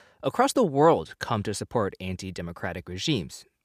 across the world come to support anti-democratic regimes